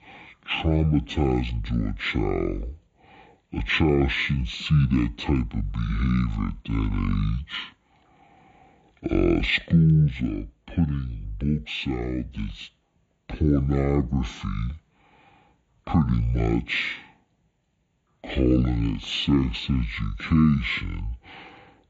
traumatizing to a child. A child shouldn't see that type of behavior at that age. Uh, schools are putting books out that's pornography, pretty much, calling it sex education.